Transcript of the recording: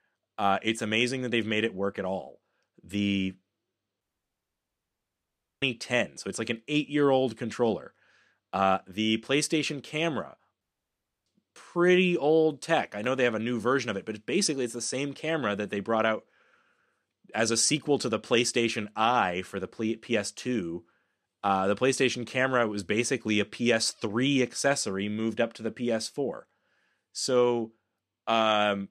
it's amazing that they've made it work at all. The 2010. So it's like an eight year old controller. Uh, the PlayStation camera pretty old tech. I know they have a new version of it, but basically it's the same camera that they brought out as a sequel to the PlayStation I for the PS2. Uh, the PlayStation camera was basically a PS3 accessory moved up to the PS4. So um,